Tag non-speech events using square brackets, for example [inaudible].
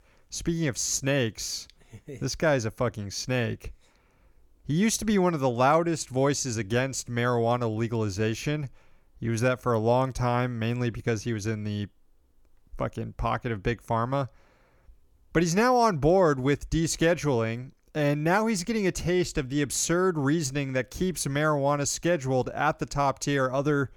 Speaking of snakes, [laughs] this guy's a fucking snake. He used to be one of the loudest voices against marijuana legalization. He was that for a long time, mainly because he was in the Fucking pocket of Big Pharma. But he's now on board with descheduling, and now he's getting a taste of the absurd reasoning that keeps marijuana scheduled at the top tier, other